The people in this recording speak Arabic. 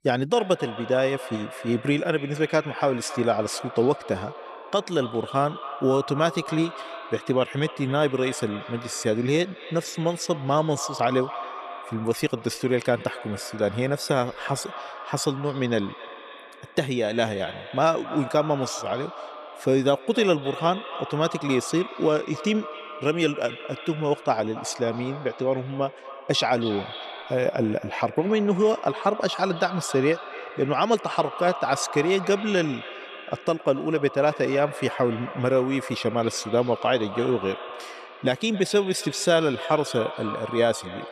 يعني ضربة البداية في في ابريل انا بالنسبة كانت محاولة استيلاء على السلطة وقتها قتل البرهان واوتوماتيكلي باعتبار حميتي نائب رئيس المجلس السيادي اللي نفس منصب ما منصوص عليه في الوثيقه الدستوريه اللي كانت تحكم السودان هي نفسها حصل حصل نوع من التهيئه لها يعني ما وان كان ما منصوص عليه فاذا قتل البرهان اوتوماتيكلي يصير ويتم رمي التهمه وقطع على الاسلاميين باعتبارهم هم اشعلوا الحرب رغم انه هو الحرب اشعل الدعم السريع لانه عمل تحركات عسكريه قبل الطلقه الاولى بثلاثه ايام في حول مراوي في شمال السودان والقاعده الجويه وغيره لكن بسبب استفسار الحرس الرئاسي اللي